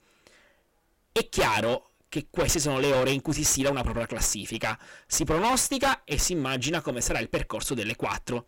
è chiaro che queste sono le ore in cui si stila una propria classifica. Si pronostica e si immagina come sarà il percorso delle quattro.